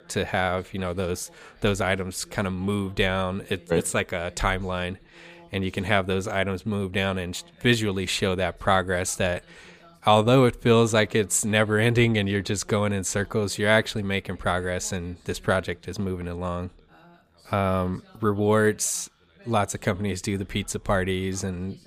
to have you know those those items kind of move down. It, right. It's like a timeline, and you can have those items move down and sh- visually show that progress that although it feels like it's never ending and you're just going in circles you're actually making progress and this project is moving along um, rewards lots of companies do the pizza parties and